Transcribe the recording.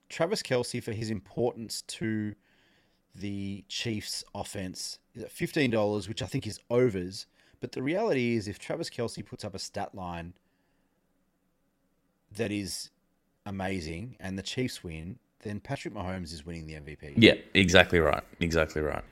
Travis Kelsey, for his importance to the Chiefs offense, is at $15, which I think is overs. But the reality is, if Travis Kelsey puts up a stat line that is amazing and the Chiefs win, then Patrick Mahomes is winning the MVP. Yeah, exactly right. Exactly right.